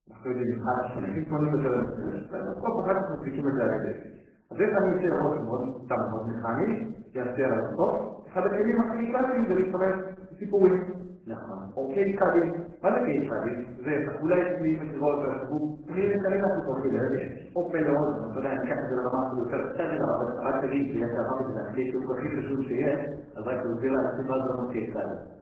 אנחנו יודעים, חד אנשים קונים יותר מרגש ובסוף אחר כך מצדיקים את זה על ידי. אז איך אני עושה אירוע שהוא מאוד מסוסתם ומאוד מכני, שישפיע על הרגשות? אחד הכלים הכי קלאסיים זה להשתמש בסיפורים. נכון. או אורקי סטאדיז. מה זה case studies, שזה אולי כלי מכירות השיווק כנראה הכי טוב שיש. או פלא אוזן, אתה יודע, אני אקח את זה לרמה אפילו יותר. תן רגע, אבל רק תגיד, בגלל שאמרת שזה הכלי השיווק הכי חשוב שיש, אז רק תסביר לאנשים מה זה אומר case study.